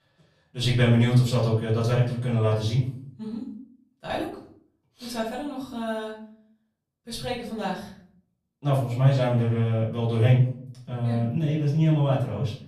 Dus ik ben benieuwd of ze dat ook uh, daadwerkelijk kunnen laten zien. Mm-hmm. Duidelijk. Dan moeten wij verder nog uh, bespreken vandaag? Nou, volgens mij zijn we er uh, wel doorheen. Uh, ja. Nee, dat is niet helemaal waar trouwens.